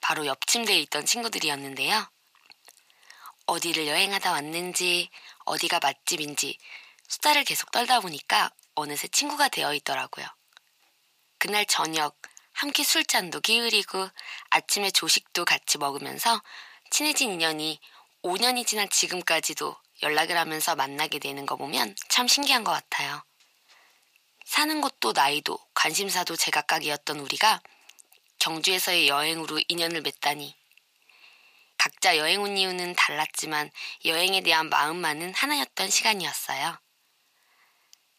바로 옆 침대에 있던 친구들이었는데요. 어디를 여행하다 왔는지, 어디가 맛집인지 수다를 계속 떨다 보니까 어느새 친구가 되어 있더라고요. 그날 저녁 함께 술잔도 기울이고 아침에 조식도 같이 먹으면서 친해진 인연이 5년이 지난 지금까지도 연락을 하면서 만나게 되는 거 보면 참 신기한 것 같아요. 사는 곳도 나이도 관심사도 제각각이었던 우리가 경주에서의 여행으로 인연을 맺다니, 각자 여행 온 이유는 달랐지만 여행에 대한 마음만은 하나였던 시간이었어요.